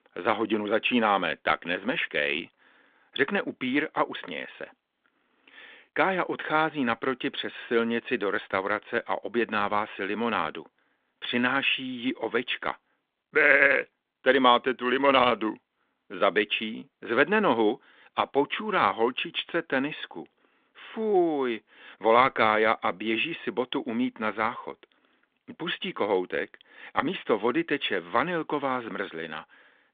Za hodinu začínáme, tak nezmeškej. Řekne upír a usměje se. Kája odchází naproti přes silnici do restaurace a objednává si limonádu. Přináší ji ovečka. B, tady máte tu limonádu. Zabečí, zvedne nohu a počůrá holčičce tenisku. Fůj, volá Kája a běží si botu umít na záchod. Pustí kohoutek a místo vody teče vanilková zmrzlina.